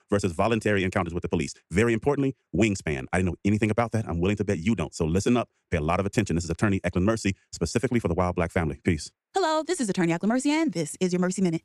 Versus voluntary encounters with the police. Very importantly, wingspan. I didn't know anything about that. I'm willing to bet you don't. So listen up, pay a lot of attention. This is Attorney Eklund Mercy, specifically for the Wild Black Family. Peace. Hello, this is Attorney Eklund Mercy, and this is your Mercy Minute.